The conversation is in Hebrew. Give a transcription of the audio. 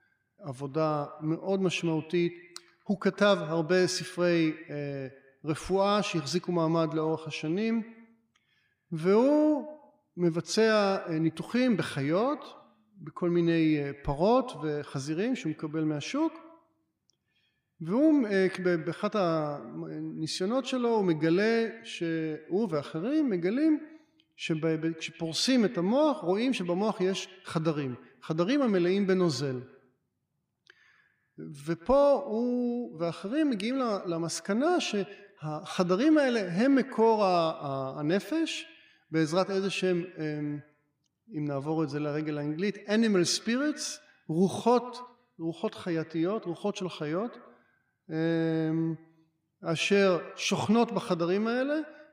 עבודה מאוד משמעותית. הוא כתב הרבה ספרי רפואה שהחזיקו מעמד לאורך השנים והוא מבצע ניתוחים בחיות, בכל מיני פרות וחזירים שהוא מקבל מהשוק והוא באחד הניסיונות שלו הוא מגלה שהוא ואחרים מגלים שכשפורסים את המוח רואים שבמוח יש חדרים חדרים המלאים בנוזל ופה הוא ואחרים מגיעים למסקנה שהחדרים האלה הם מקור הנפש בעזרת איזה שהם אם נעבור את זה לרגל האנגלית אנימל ספירטס רוחות, רוחות חייתיות רוחות של חיות אשר שוכנות בחדרים האלה